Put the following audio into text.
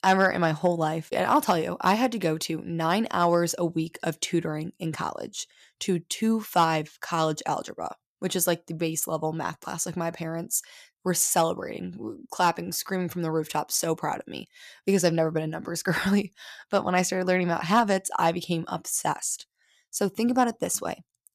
ever in my whole life. And I'll tell you, I had to go to nine hours a week of tutoring in college to 2 5 college algebra, which is like the base level math class, like my parents. We're celebrating, clapping, screaming from the rooftop. So proud of me because I've never been a numbers girly. But when I started learning about habits, I became obsessed. So think about it this way